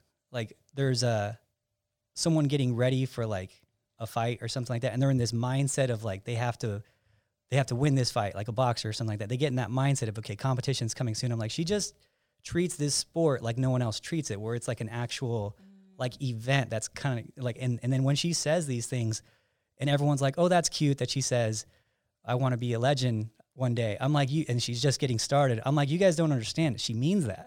like, there's a, someone getting ready for like a fight or something like that. And they're in this mindset of like, they have to, they have to win this fight, like a boxer or something like that. They get in that mindset of, okay, competition's coming soon. I'm like, she just treats this sport like no one else treats it where it's like an actual mm. like event that's kind of like, and, and then when she says these things and everyone's like, oh, that's cute that she says, I want to be a legend one day I'm like you and she's just getting started I'm like you guys don't understand it. she means that